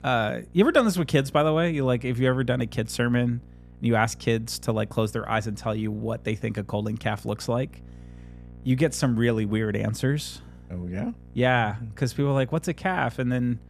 you ever done this with kids, by the way? You like, have you ever done a kid's sermon and you ask kids to like close their eyes and tell you what they think a golden calf looks like? You get some really weird answers. Oh, yeah? Yeah. Cause people are like, what's a calf? And then.